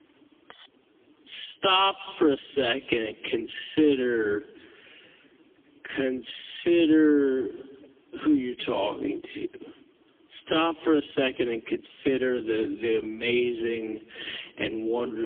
stop for a second and consider consider who you're talking to stop for a second and consider the, the amazing and